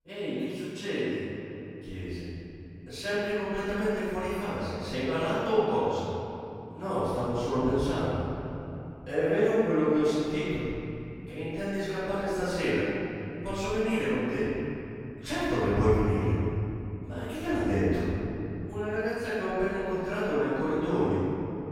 Ehi, che succede? chiese. Sembri completamente fuori fase, sei malato o cosa? No, stavo solo pensando. È vero quello che ho sentito? Che intendi scappare stasera? Posso venire con te? Certo che puoi venire. Ma chi te l'ha detto? Una ragazza che ho appena incontrato nel corridoio.